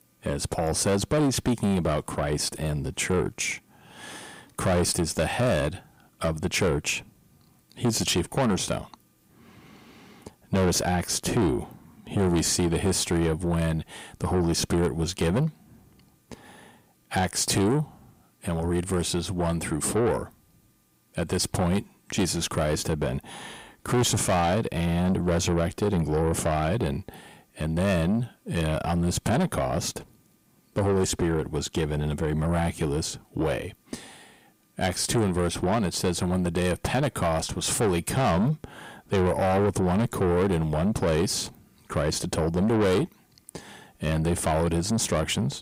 as Paul says, but he's speaking about Christ and the church. Christ is the head of the church, he's the chief cornerstone. Notice Acts 2. Here we see the history of when the Holy Spirit was given. Acts 2, and we'll read verses 1 through 4. At this point, Jesus Christ had been crucified and resurrected and glorified. And, and then uh, on this Pentecost, the Holy Spirit was given in a very miraculous way. Acts 2 and verse 1, it says, And when the day of Pentecost was fully come, they were all with one accord in one place. Christ had told them to wait, and they followed his instructions.